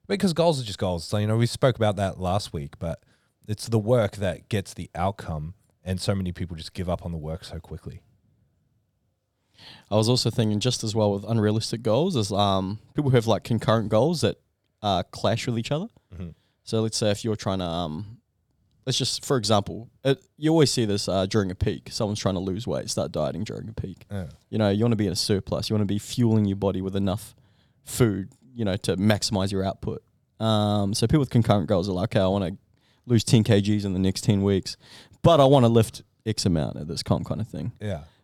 Because goals are just goals, so you know we spoke about that last week. But it's the work that gets the outcome, and so many people just give up on the work so quickly. I was also thinking just as well with unrealistic goals as um, people who have like concurrent goals that uh, clash with each other. Mm-hmm. So let's say if you're trying to, um, let's just for example, it, you always see this uh, during a peak. Someone's trying to lose weight, start dieting during a peak. Yeah. You know, you want to be in a surplus. You want to be fueling your body with enough food you know, to maximize your output. Um so people with concurrent goals are like, okay, I wanna lose ten kgs in the next ten weeks, but I wanna lift X amount of this comp kind of thing. Yeah.